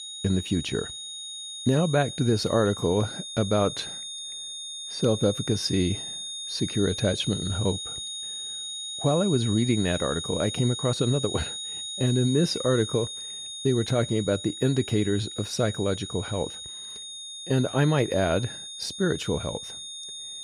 in the future. Now back to this article about self efficacy, secure attachment, and hope. While I was reading that article, I came across another one. And in this article, they were talking about the indicators of psychological health, and I might add, spiritual health.